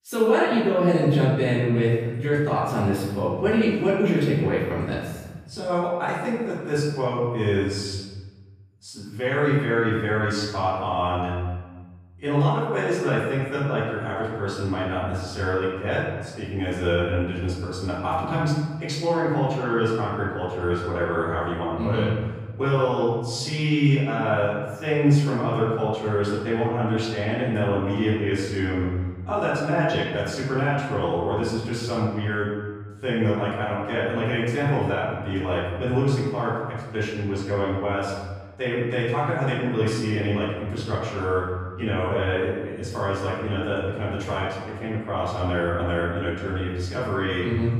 So why don't you go ahead and jump in with your thoughts on this quote What do you what was your takeaway from this So i think that this quote is very very very spot on in a lot of ways that i think that like your average person might not necessarily get speaking as a, an indigenous person oftentimes exploring cultures conquering cultures whatever however you want to put mm-hmm. it will see uh, things from other cultures that they won't understand and they'll immediately assume oh that's magic that's supernatural or this is just some weird thing that like i don't get and like an example of that would be like when the lewis and clark expedition was going west they, they talked about how they didn't really see any like infrastructure you know uh, as far as like you know the, the kind of the tribes that they came across on their on their you know journey of discovery